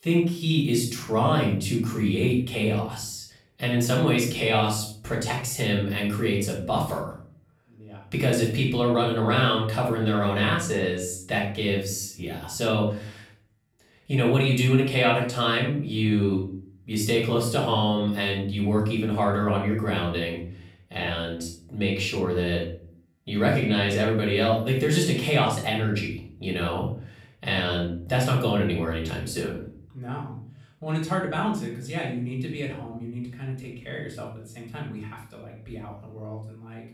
he is trying to create chaos. And in some ways chaos protects him and creates a buffer. Yeah. Because if people are running around covering their own asses, that gives yeah. So you know, what do you do in a chaotic time? You you stay close to home and you work even harder on your grounding and make sure that you recognize everybody else. Like there's just a chaos energy, you know. And that's not going anywhere anytime soon. No, well, and it's hard to balance it because yeah, you need to be at home. You need to kind of take care of yourself. But at the same time, we have to like be out in the world and like